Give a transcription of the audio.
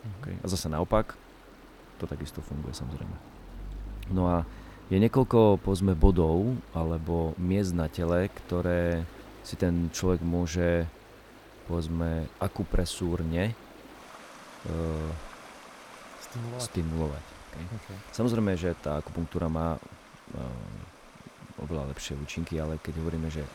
Mm-hmm. A zase naopak, to takisto funguje samozrejme. No a je niekoľko, pozme bodov, alebo miest na tele, ktoré si ten človek môže povedzme akupresúrne uh, stimulovať. stimulovať okay? Okay. Samozrejme, že tá akupunktúra má uh, oveľa lepšie účinky, ale keď hovoríme, že